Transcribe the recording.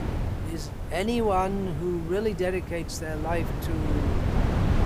is anyone who really dedicates their life to